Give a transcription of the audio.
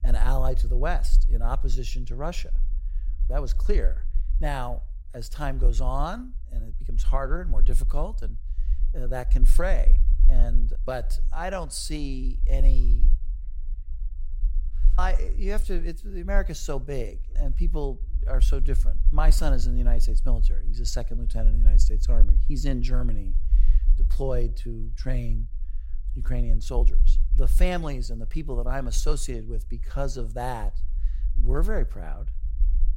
an ally to the west in opposition to Russia that was clear now as time goes on and it becomes harder and more difficult and uh, that can fray and but i don't see any I, you have to, it's, america's so big and people are so different. my son is in the united states military. he's a second lieutenant in the united states army. he's in germany deployed to train ukrainian soldiers. the families and the people that i'm associated with because of that, we're very proud.